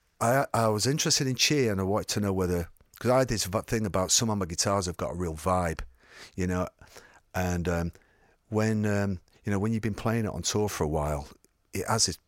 I I, I was interested in cheer and I wanted to know whether because I had this thing about some of my guitars have got a real vibe. You know, and um, when um, you know when you've been playing it on tour for a while, it has this